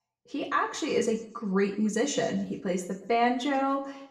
He actually is a great musician. He plays the banjo.